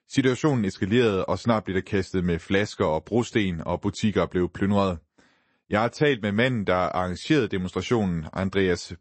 Situationen eskalerede, og snart blev der kastet med flasker og brosten, og butikker blev plyndret. Jeg har talt med manden, der arrangerede demonstrationen, Andreas